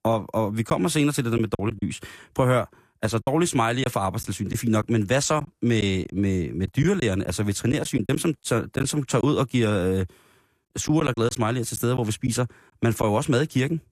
og, og vi kommer senere til det der med dårligt lys. Prøv at høre. Altså dårlig smiley at få arbejdstilsyn, det er fint nok, men hvad så med, med, med dyrelægerne, altså veterinærsyn, dem som, tager, dem som tager ud og giver øh, sur eller glade smiley til steder, hvor vi spiser. Man får jo også mad i kirken,